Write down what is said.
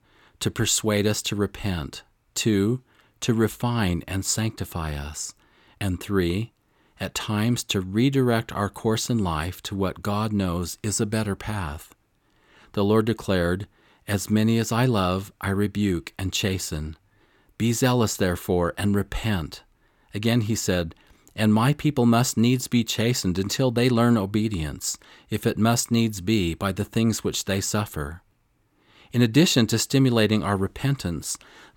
to persuade us to repent, two, to refine and sanctify us, and three, at times to redirect our course in life to what God knows is a better path. The Lord declared, as many as I love, I rebuke and chasten. Be zealous, therefore, and repent. Again he said, And my people must needs be chastened until they learn obedience, if it must needs be by the things which they suffer. In addition to stimulating our repentance,